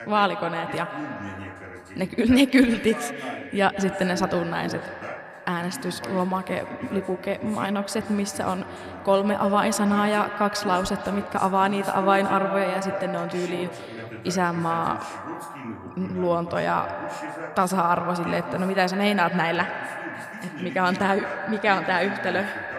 vaalikoneet ja ne, ne kyltit ja sitten ne satunnaiset äänestyslomake-lipuke-mainokset, missä on kolme avainsanaa ja kaksi lausetta, mitkä avaa niitä avainarvoja ja sitten ne on tyyliin isänmaa, luonto ja tasa-arvo sille, että no mitä sä meinaat näillä, että mikä on tämä yhtälö.